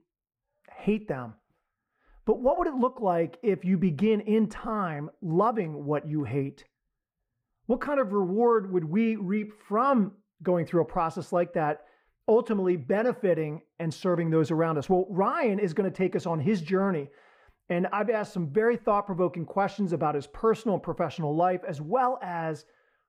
hate them. But what would it look like if you begin in time loving what you hate? What kind of reward would we reap from going through a process like that, ultimately benefiting and serving those around us? Well, Ryan is going to take us on his journey. And I've asked some very thought provoking questions about his personal and professional life, as well as